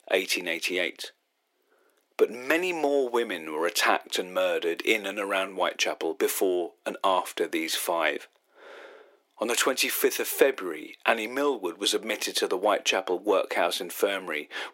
But many more women were attacked and murdered in and around Whitechapel before and after these five. On the 25th of February, Annie Millwood was admitted to the Whitechapel Workhouse Infirmary